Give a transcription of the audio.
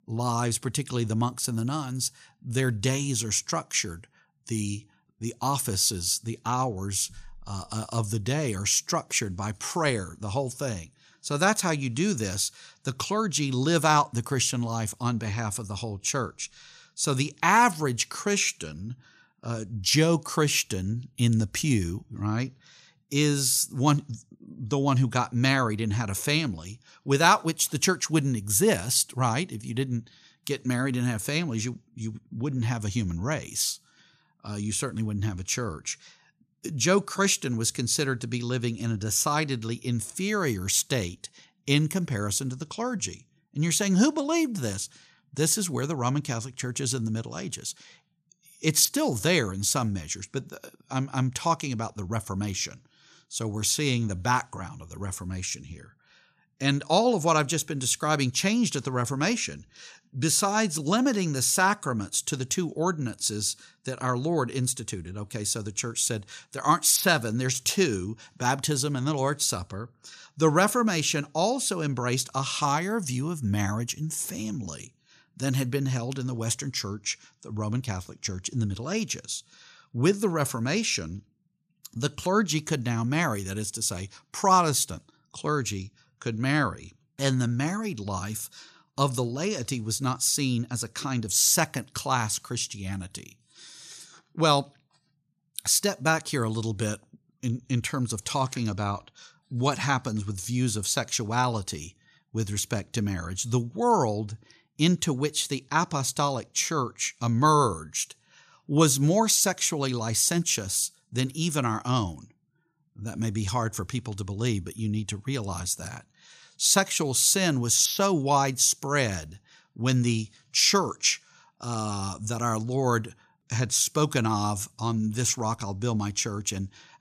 lives, particularly the monks and the nuns. Their days are structured. The, the offices, the hours, uh, of the day are structured by prayer, the whole thing. So that's how you do this. The clergy live out the Christian life on behalf of the whole church. So the average Christian, uh, Joe Christian in the pew, right? Is one, the one who got married and had a family, without which the church wouldn't exist, right? If you didn't get married and have families, you, you wouldn't have a human race. Uh, you certainly wouldn't have a church. Joe Christian was considered to be living in a decidedly inferior state in comparison to the clergy. And you're saying, who believed this? This is where the Roman Catholic Church is in the Middle Ages. It's still there in some measures, but the, I'm, I'm talking about the Reformation. So we're seeing the background of the Reformation here. And all of what I've just been describing changed at the Reformation. Besides limiting the sacraments to the two ordinances that our Lord instituted, okay, so the church said there aren't seven, there's two, baptism and the Lord's Supper. The Reformation also embraced a higher view of marriage and family than had been held in the Western Church, the Roman Catholic Church in the Middle Ages. With the Reformation, the clergy could now marry, that is to say, Protestant clergy could marry. And the married life of the laity was not seen as a kind of second class Christianity. Well, step back here a little bit in, in terms of talking about what happens with views of sexuality with respect to marriage. The world into which the apostolic church emerged was more sexually licentious. Than even our own, that may be hard for people to believe, but you need to realize that sexual sin was so widespread when the church uh, that our Lord had spoken of on this rock I'll build my church, and